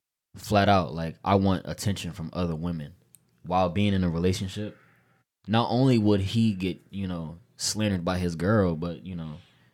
flat out, like I want attention from other women while being in a relationship, not only would he get you know slandered by his girl, but you know